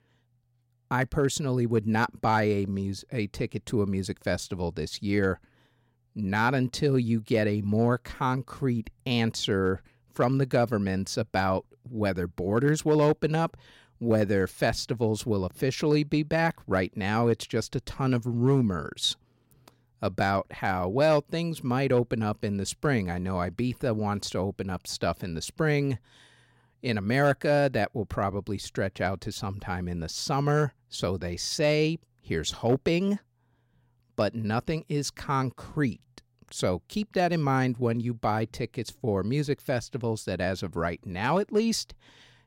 I personally would not buy a, mu- a ticket to a music festival this year, not until you get a more concrete answer from the governments about whether borders will open up, whether festivals will officially be back. Right now, it's just a ton of rumors. About how well things might open up in the spring. I know Ibiza wants to open up stuff in the spring in America that will probably stretch out to sometime in the summer. So they say, here's hoping, but nothing is concrete. So keep that in mind when you buy tickets for music festivals that, as of right now at least,